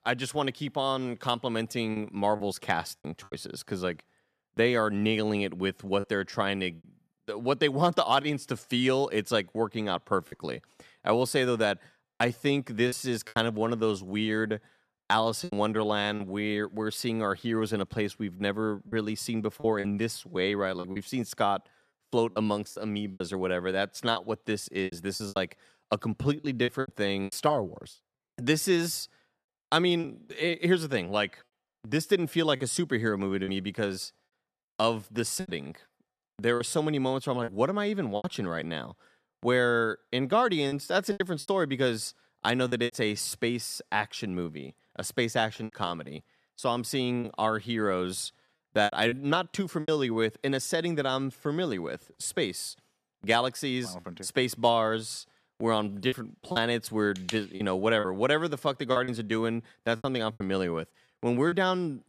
I just want to keep on complimenting Marvel's casting choices because, like, they are nailing it with what they're trying to. What they want the audience to feel, it's like working out perfectly. I will say, though, that I think this is kind of one of those weird Alice in Wonderland where we're seeing our heroes in a place we've never really seen before in this way, right? Like, we've seen Scott float amongst amoebas or whatever. That's not what this is. This is like a completely different thing. The Star Wars. This is. I mean, it, here's the thing. Like, this didn't feel like a superhero movie to me because of the setting. There are so many moments where I'm like, what am I even watching right now? Where in Guardians, that's a different story because I know that it's a space action movie, a space action comedy. So I'm seeing our heroes that I'm not too familiar with in a setting that I'm familiar with space, galaxies, wow, space bars we're on different planets we're you know whatever whatever the fuck the guardians are doing that's something i'm familiar with when we're down